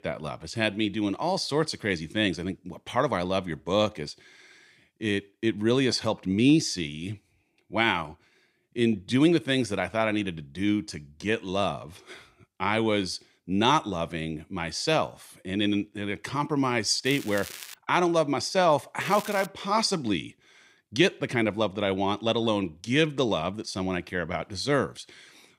that love. Has had me doing all sorts of crazy things. I think part of why I love your book is it it really has helped me see, wow. In doing the things that I thought I needed to do to get love, I was not loving myself. And in, an, in a compromised state where I don't love myself, how could I possibly get the kind of love that I want, let alone give the love that someone I care about deserves?